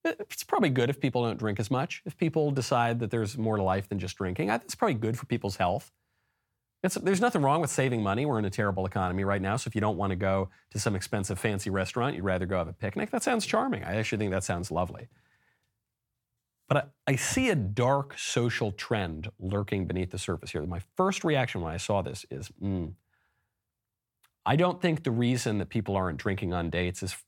it's probably good if people don't drink as much, if people decide that there's more to life than just drinking. It's probably good for people's health. It's, there's nothing wrong with saving money. We're in a terrible economy right now, so if you don't want to go to some expensive fancy restaurant, you'd rather go have a picnic. That sounds charming. I actually think that sounds lovely. But I, I see a dark social trend lurking beneath the surface here. My first reaction when I saw this is, hmm. I don't think the reason that people aren't drinking on dates is,